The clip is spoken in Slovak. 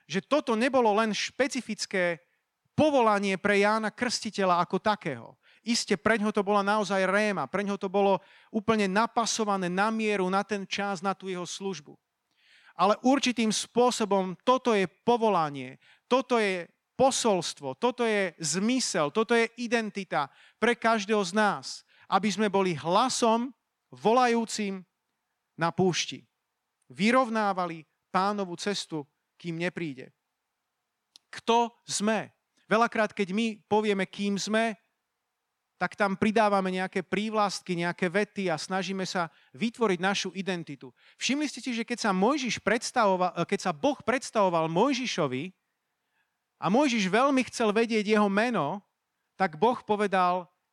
že toto nebolo len špecifické povolanie pre Jána Krstiteľa ako takého. Isté, preňho ho to bola naozaj réma, preň ho to bolo úplne napasované na mieru, na ten čas, na tú jeho službu. Ale určitým spôsobom toto je povolanie, toto je posolstvo, toto je zmysel, toto je identita pre každého z nás, aby sme boli hlasom volajúcim na púšti. Vyrovnávali pánovú cestu, kým nepríde. Kto sme? Veľakrát, keď my povieme, kým sme tak tam pridávame nejaké prívlastky, nejaké vety a snažíme sa vytvoriť našu identitu. Všimli ste si, že keď sa, Mojžiš predstavoval, keď sa Boh predstavoval Mojžišovi a Mojžiš veľmi chcel vedieť jeho meno, tak Boh povedal,